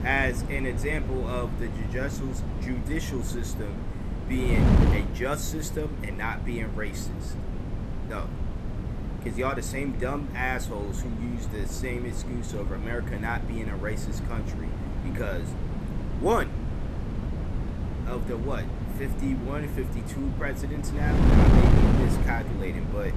as an example of the judicial system being a just system and not being racist no cause y'all are the same dumb assholes who use the same excuse of america not being a racist country because one of the what, 51, 52 presidents now? I may be miscalculating, but